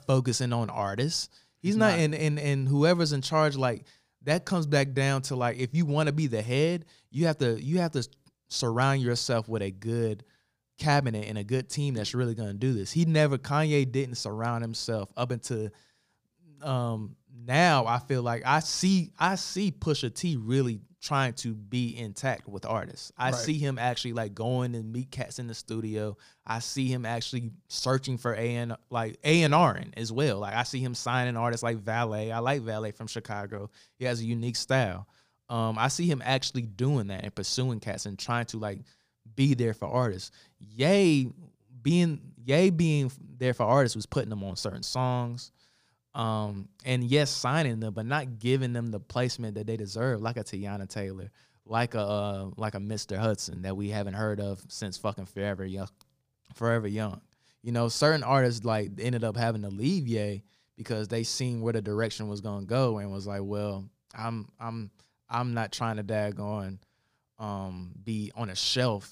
focusing on artists. He's, he's not in in and, and, and whoever's in charge like that comes back down to like if you want to be the head, you have to you have to surround yourself with a good cabinet and a good team that's really gonna do this. He never, Kanye didn't surround himself up until um now, I feel like I see, I see Pusha T really trying to be intact with artists. I right. see him actually like going and meet cats in the studio. I see him actually searching for A A&R, and like A and R in as well. Like I see him signing artists like Valet. I like Valet from Chicago. He has a unique style. Um I see him actually doing that and pursuing cats and trying to like be there for artists yay being yay being there for artists was putting them on certain songs um and yes signing them but not giving them the placement that they deserve like a tiana taylor like a uh, like a mr hudson that we haven't heard of since fucking forever young forever young you know certain artists like ended up having to leave yay because they seen where the direction was going to go and was like well i'm i'm i'm not trying to dag on um be on a shelf